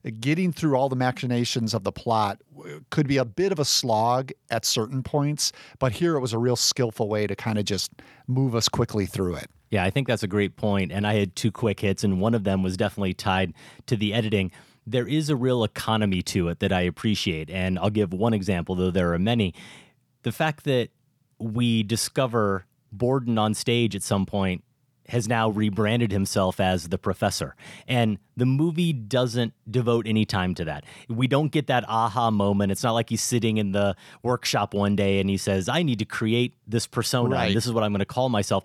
getting through all the machinations of the plot could be a bit of a slog at certain points, but here it was a real skillful way to kind of just move us quickly through it. Yeah, I think that's a great point and I had two quick hits and one of them was definitely tied to the editing. There is a real economy to it that I appreciate and I'll give one example though there are many. The fact that we discover Borden on stage at some point has now rebranded himself as the professor. And the movie doesn't devote any time to that. We don't get that aha moment. It's not like he's sitting in the workshop one day and he says, I need to create this persona. Right. And this is what I'm going to call